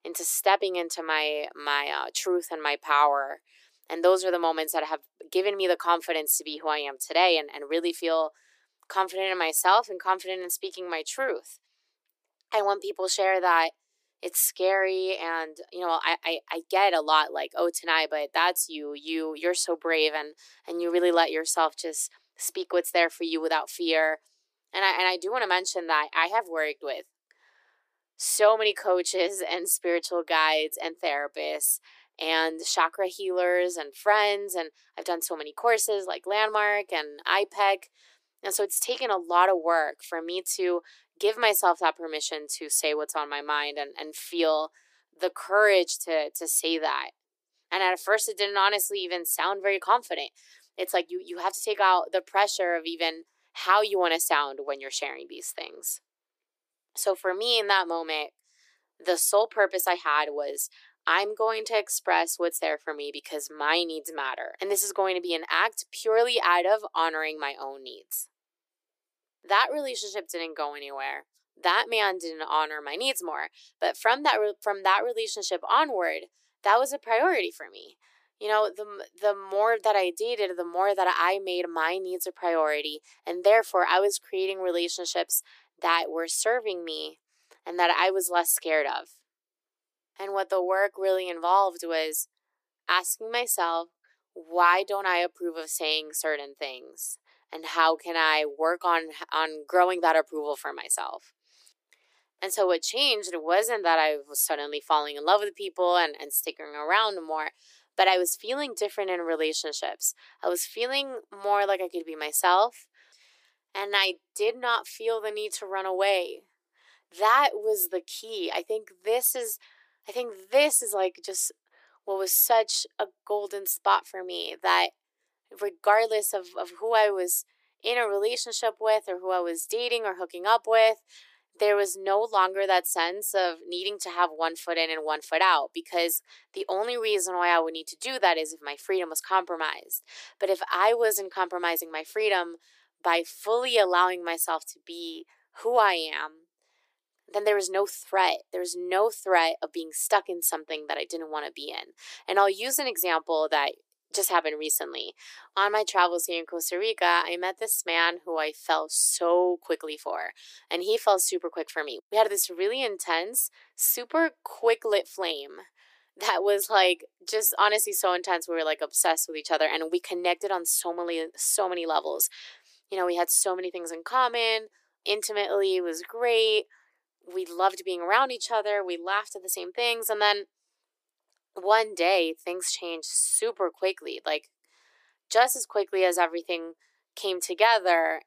into stepping into my my uh, truth and my power and those are the moments that have given me the confidence to be who i am today and, and really feel confident in myself and confident in speaking my truth. I want people to share that it's scary and you know I I, I get a lot like oh tonight but that's you you you're so brave and and you really let yourself just speak what's there for you without fear. And I and I do want to mention that I have worked with so many coaches and spiritual guides and therapists and chakra healers and friends and I've done so many courses like landmark and ipec and so it's taken a lot of work for me to give myself that permission to say what's on my mind and, and feel the courage to, to say that. And at first, it didn't honestly even sound very confident. It's like you, you have to take out the pressure of even how you want to sound when you're sharing these things. So for me, in that moment, the sole purpose I had was I'm going to express what's there for me because my needs matter. And this is going to be an act purely out of honoring my own needs. That relationship didn't go anywhere. That man didn't honor my needs more. But from that, from that relationship onward, that was a priority for me. You know, the the more that I dated, the more that I made my needs a priority. And therefore I was creating relationships that were serving me and that I was less scared of. And what the work really involved was asking myself, why don't I approve of saying certain things? And how can I work on, on growing that approval for myself? And so, what changed, it wasn't that I was suddenly falling in love with people and, and sticking around more, but I was feeling different in relationships. I was feeling more like I could be myself. And I did not feel the need to run away. That was the key. I think this is, I think this is like just what was such a golden spot for me that. Regardless of, of who I was in a relationship with or who I was dating or hooking up with, there was no longer that sense of needing to have one foot in and one foot out because the only reason why I would need to do that is if my freedom was compromised. But if I wasn't compromising my freedom by fully allowing myself to be who I am, then there was no threat. There was no threat of being stuck in something that I didn't want to be in. And I'll use an example that. Just happened recently on my travels here in Costa Rica. I met this man who I fell so quickly for, and he fell super quick for me. We had this really intense, super quick lit flame that was like just honestly so intense. We were like obsessed with each other and we connected on so many, so many levels. You know, we had so many things in common. Intimately, it was great. We loved being around each other. We laughed at the same things. And then one day things changed super quickly like just as quickly as everything came together